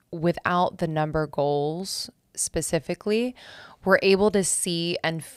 Without the number goals specifically, we're able to see and